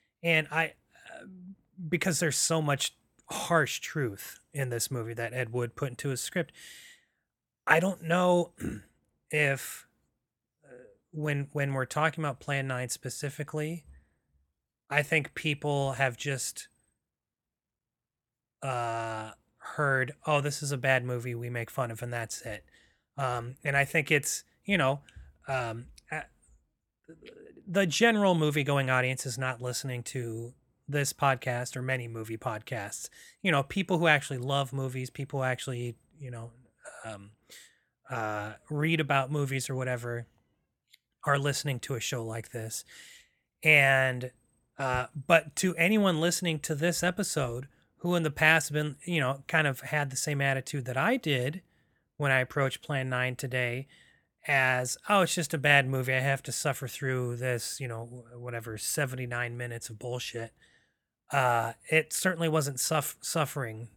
and i because there's so much harsh truth in this movie that ed wood put into his script i don't know if uh, when when we're talking about plan nine specifically i think people have just uh heard oh this is a bad movie we make fun of and that's it um and i think it's you know um, the general movie-going audience is not listening to this podcast or many movie podcasts. You know, people who actually love movies, people who actually, you know, um, uh, read about movies or whatever, are listening to a show like this. And uh, but to anyone listening to this episode who in the past been, you know, kind of had the same attitude that I did when I approached Plan Nine today as oh it's just a bad movie i have to suffer through this you know whatever 79 minutes of bullshit uh it certainly wasn't suf- suffering